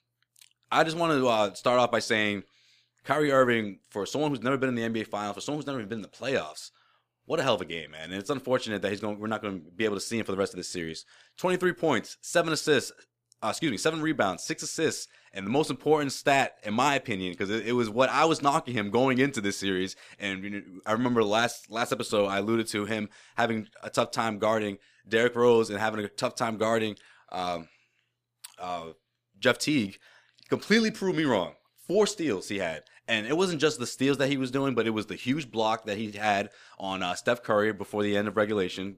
I just want to uh, start off by saying, Kyrie Irving, for someone who's never been in the NBA Finals, for someone who's never even been in the playoffs. What a hell of a game, man! And it's unfortunate that he's going. We're not going to be able to see him for the rest of this series. Twenty-three points, seven assists. Uh, excuse me, seven rebounds, six assists, and the most important stat, in my opinion, because it was what I was knocking him going into this series. And I remember last last episode I alluded to him having a tough time guarding Derrick Rose and having a tough time guarding uh, uh, Jeff Teague. Completely proved me wrong. Four steals he had. And it wasn't just the steals that he was doing, but it was the huge block that he had on uh, Steph Curry before the end of regulation,